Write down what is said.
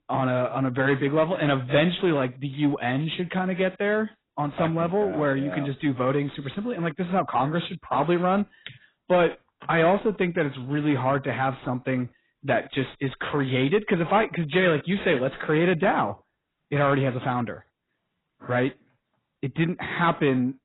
on a on a very big level and eventually like the UN should kind of get there on some level that, where yeah. you can just do voting super simply and like this is how Congress should probably run. But I also think that it's really hard to have something that just is created. Cause if I, cause Jay, like you say, let's create a DAO, it already has a founder, right? It didn't happen.